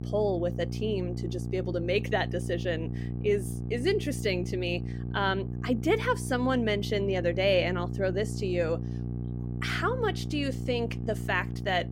pull with a team to just be able to make that decision is is interesting to me um, i did have someone mention the other day and i'll throw this to you how much do you think the fact that